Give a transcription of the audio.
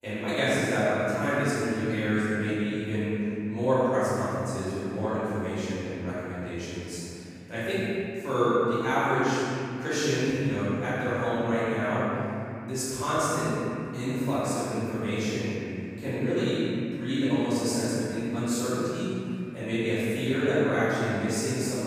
And my guess is that by the time this interview airs, there may be even more press conferences with more information and recommendations. And I think for the average Christian, you know, at their home right now, this constant influx of information can really breed almost a sense of in- uncertainty and maybe a fear that we're actually missing some